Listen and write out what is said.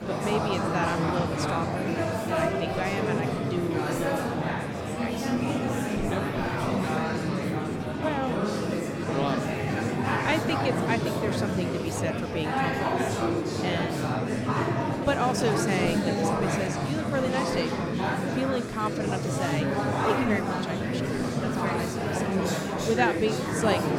but maybe it's that i'm a little bit stronger than i than i think i am and i can do a little bit more than i think i can yeah you you never give yourself enough credit well but a lot of people don't so i think it's i think there's something to be said for being humble and but also saying like if somebody says you look really nice today feeling confident enough to say thank you very much i appreciate right. that that's very nice of you to say without being cuz like